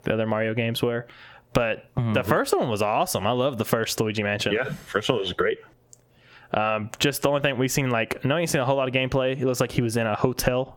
the other Mario games were, but mm-hmm. the first one was awesome. I love the first Luigi Mansion. Yeah, first one was great. Um, just the only thing we've seen, like no, he's seen a whole lot of gameplay. It looks like he was in a hotel